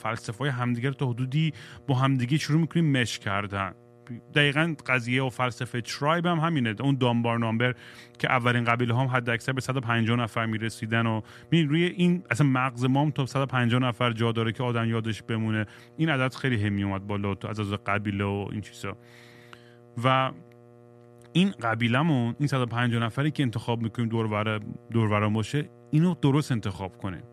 فلسفه های همدیگه رو تا حدودی با همدیگه شروع میکنیم مش کردن دقیقا قضیه و فلسفه ترایب هم همینه دا. اون دانبار نامبر که اولین قبیله هم حد اکثر به 150 نفر میرسیدن و می روی این اصلا مغز ما هم تا 150 نفر جا داره که آدم یادش بمونه این عدد خیلی همی هم اومد بالا تو از قبیله و این چیزا و این قبیله این 150 نفری ای که انتخاب میکنیم دور باشه دور اینو درست انتخاب کنیم